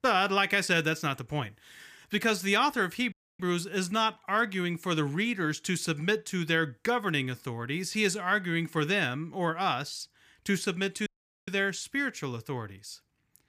But, like I said, that's not the point. Because the author of Hebrews is not arguing for the readers to submit to their governing authorities, he is arguing for them, or us, to submit to their spiritual authorities.